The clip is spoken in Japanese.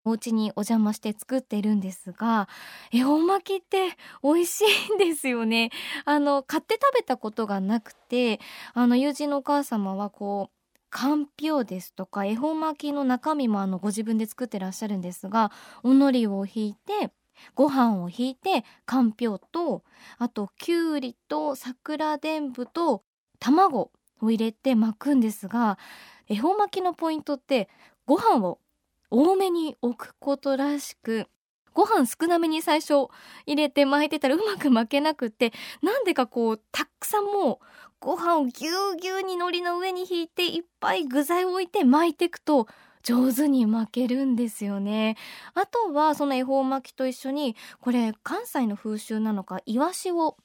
お家にお邪魔して作っているんですが絵本巻きって美味しいんですよねあの買って食べたことがなくてあの友人のお母様はこうかんぴょうですとか恵方巻きの中身もあのご自分で作ってらっしゃるんですがおのりをひいてご飯をひいてかんぴょうとあときゅうりと桜でんとでんぷと卵を入恵方巻,巻きのポイントってご飯を多めに置くことらしくご飯少なめに最初入れて巻いてたらうまく巻けなくってんでかこうたくさんもうご飯をぎゅうぎゅうに海苔の上にひいていっぱい具材を置いて巻いていくと上手に巻けるんですよね。あととはそののの巻きと一緒にこれ関西の風習なのかイワシを